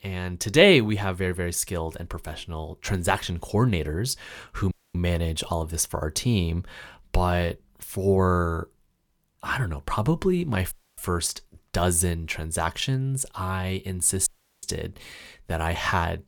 And today we have very, very skilled and professional transaction coordinators who manage all of this for our team. But for, I don't know, probably my first. Dozen transactions, I insisted that I had